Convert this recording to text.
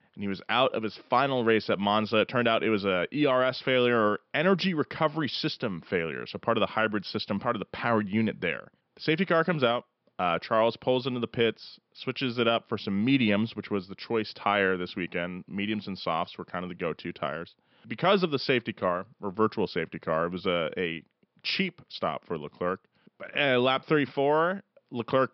and he was out of his final race at Monza. It turned out it was an ERS failure or energy recovery system failure. So part of the hybrid system, part of the powered unit there. The safety car comes out. Uh, Charles pulls into the pits, switches it up for some mediums, which was the choice tire this weekend. Mediums and softs were kind of the go-to tires. Because of the safety car, or virtual safety car, it was a, a cheap stop for Leclerc. At uh, lap 34, Leclerc